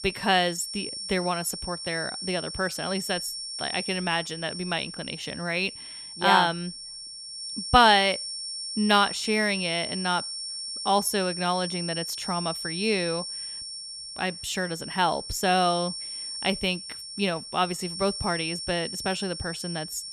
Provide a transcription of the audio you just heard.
because the they want to support their the other person at least that's like I can imagine that would be my inclination right yeah. Um but not sharing it and not also acknowledging that it's trauma for you I'm sure doesn't help so I think you know obviously for both parties but especially the person that's